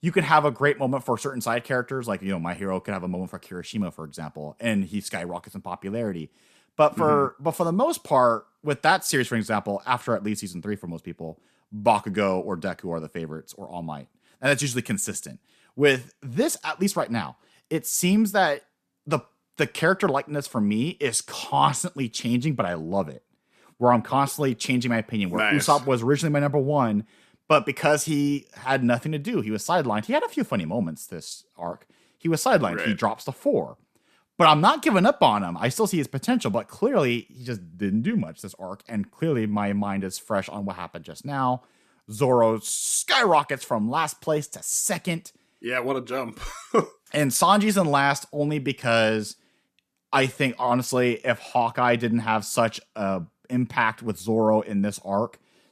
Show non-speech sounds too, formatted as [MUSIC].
you can have a great moment for certain side characters like you know my hero can have a moment for Kirishima for example and he skyrockets in popularity. But for mm-hmm. but for the most part, with that series, for example, after at least season three for most people, Bakugo or Deku are the favorites or All Might. And that's usually consistent. With this, at least right now, it seems that the the character likeness for me is constantly changing, but I love it. Where I'm constantly changing my opinion, where nice. Usopp was originally my number one, but because he had nothing to do, he was sidelined. He had a few funny moments this arc. He was sidelined, right. he drops to four. But I'm not giving up on him. I still see his potential, but clearly he just didn't do much this arc. And clearly my mind is fresh on what happened just now. Zoro skyrockets from last place to second. Yeah, what a jump. [LAUGHS] and Sanji's in last only because I think honestly, if Hawkeye didn't have such a impact with Zoro in this arc,